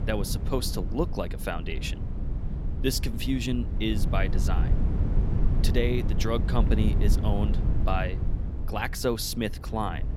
that was supposed to look like a foundation. This confusion is by design. Today, the drug company is owned by GlaxoSmithKline.